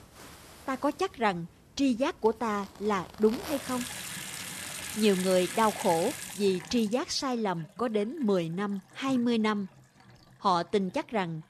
ta có chắc rằng tri giác của ta là đúng hay không nhiều người đau khổ vì tri giác sai lầm có đến 10 năm, 20 năm. Họ tin chắc rằng